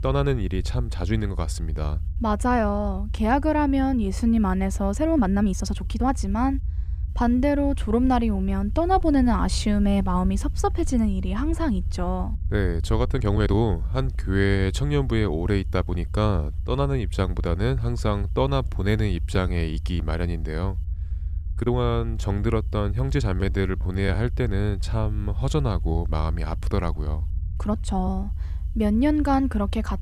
일이 참 자주 있는 것 같습니다 맞아요 계약을 하면 예수님 안에서 새로운 만남이 있어서 좋기도 하지만 반대로 졸업 날이 오면 떠나보내는 아쉬움에 마음이 섭섭해지는 일이 항상 있죠. 네, 저 같은 경우에도 한 교회 청년부에 오래 있다 보니까 떠나는 입장보다는 항상 떠나보내는 입장에 있기 마련인데요. 그동안 정들었던 형제 자매들을 보내야 할 때는 참 허전하고 마음이 아프더라고요. 그렇죠. 몇 년간 그렇게